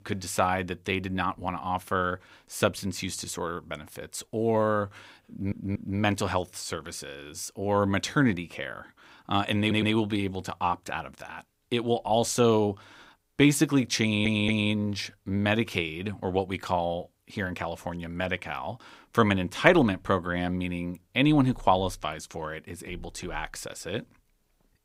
could decide that they did not want to offer substance use disorder benefits or mental health services or maternity care uh, and they will be able to opt out of that it will also basically change medicaid or what we call here in california medical from an entitlement program meaning anyone who qualifies for it is able to access it